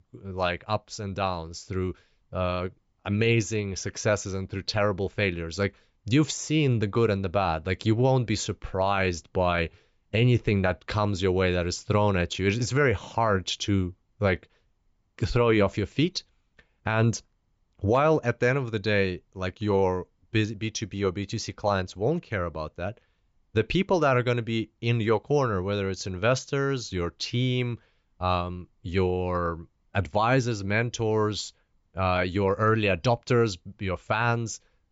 like ups and downs through uh, amazing successes and through terrible failures like you've seen the good and the bad like you won't be surprised by anything that comes your way that is thrown at you it's, it's very hard to like throw you off your feet and while at the end of the day like you're B2B or B2C clients won't care about that. The people that are going to be in your corner, whether it's investors, your team, um, your advisors, mentors, uh, your early adopters, your fans,